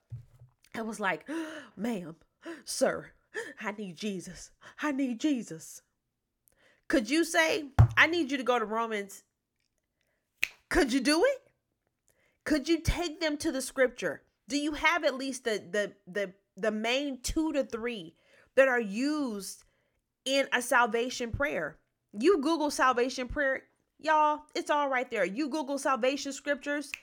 and was like, ma'am, sir, I need Jesus. I need Jesus. Could you say, I need you to go to Romans? Could you do it? could you take them to the scripture do you have at least the, the the the main two to three that are used in a salvation prayer you google salvation prayer y'all it's all right there you google salvation scriptures